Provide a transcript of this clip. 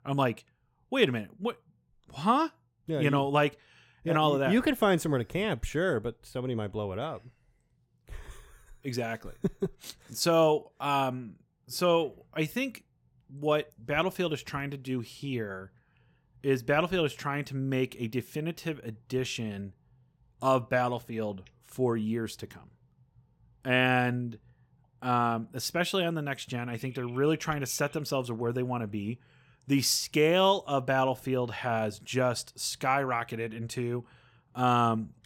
i'm like wait a minute what huh yeah, you, you know like yeah, and all you, of that you can find somewhere to camp sure but somebody might blow it up exactly so um so i think what battlefield is trying to do here is battlefield is trying to make a definitive edition of battlefield for years to come and um, especially on the next gen, I think they're really trying to set themselves where they want to be. The scale of Battlefield has just skyrocketed into,